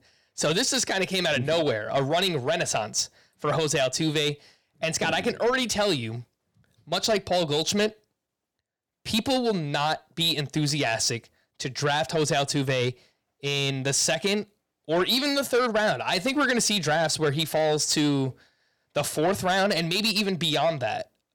So, this just kind of came out of nowhere, a running renaissance for Jose Altuve. And Scott, I can already tell you, much like Paul Goldschmidt, people will not be enthusiastic to draft Jose Altuve in the second or even the third round. I think we're going to see drafts where he falls to the fourth round and maybe even beyond that